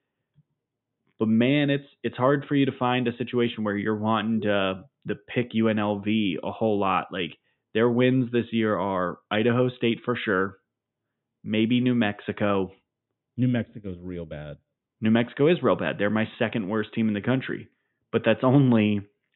But man, it's it's hard for you to find a situation where you're wanting to the pick UNLV a whole lot. Like their wins this year are Idaho State for sure, maybe New Mexico. New Mexico's real bad. New Mexico is real bad. They're my second worst team in the country. But that's only